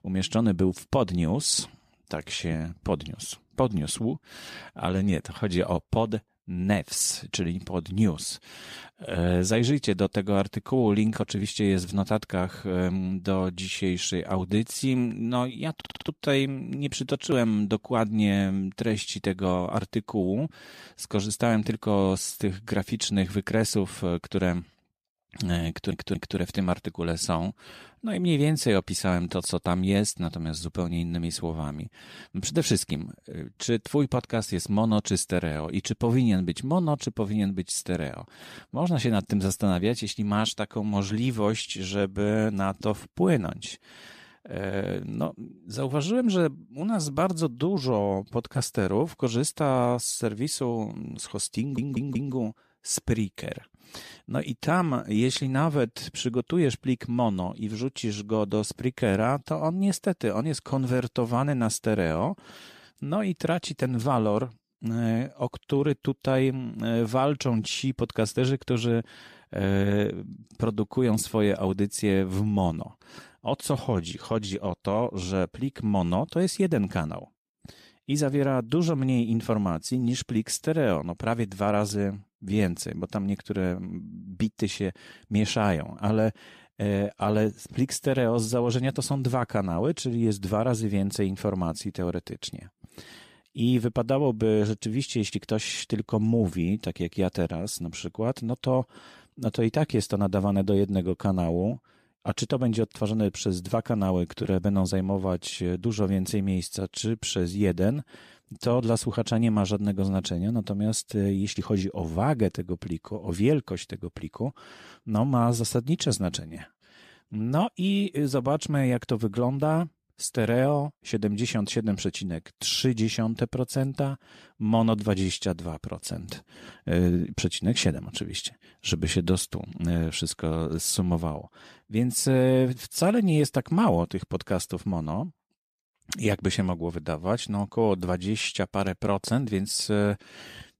umieszczony był w podniósł, tak się podniósł, podniósł, ale nie, to chodzi o pod. News, czyli pod news. Zajrzyjcie do tego artykułu. Link oczywiście jest w notatkach do dzisiejszej audycji. No, ja tutaj nie przytoczyłem dokładnie treści tego artykułu. Skorzystałem tylko z tych graficznych wykresów, które które w tym artykule są. No i mniej więcej opisałem to, co tam jest, natomiast zupełnie innymi słowami. Przede wszystkim, czy twój podcast jest mono czy stereo, i czy powinien być mono, czy powinien być stereo? Można się nad tym zastanawiać, jeśli masz taką możliwość, żeby na to wpłynąć. No, zauważyłem, że u nas bardzo dużo podcasterów korzysta z serwisu z hostingu Spreaker. No, i tam, jeśli nawet przygotujesz plik mono i wrzucisz go do sprickera, to on niestety on jest konwertowany na stereo. No i traci ten walor, o który tutaj walczą ci podcasterzy, którzy produkują swoje audycje w mono. O co chodzi? Chodzi o to, że plik mono to jest jeden kanał. I zawiera dużo mniej informacji niż plik stereo, no prawie dwa razy więcej, bo tam niektóre bity się mieszają, ale, ale plik stereo z założenia to są dwa kanały, czyli jest dwa razy więcej informacji teoretycznie. I wypadałoby rzeczywiście, jeśli ktoś tylko mówi, tak jak ja teraz na przykład, no to, no to i tak jest to nadawane do jednego kanału. A czy to będzie odtwarzane przez dwa kanały, które będą zajmować dużo więcej miejsca, czy przez jeden, to dla słuchacza nie ma żadnego znaczenia. Natomiast jeśli chodzi o wagę tego pliku, o wielkość tego pliku, no ma zasadnicze znaczenie. No i zobaczmy, jak to wygląda. Stereo 77,3%, Mono 22%, 7%. Oczywiście, żeby się do 100 wszystko zsumowało. Więc wcale nie jest tak mało tych podcastów mono, jakby się mogło wydawać. No, około 20 parę procent, więc